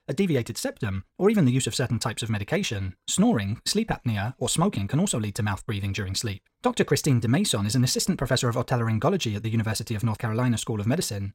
a deviated septum, or even the use of certain types of medication. Snoring, sleep apnea, or smoking can also lead to mouth breathing during sleep. Dr. Christine DeMason is an assistant professor of otolaryngology at the University of North Carolina School of Medicine.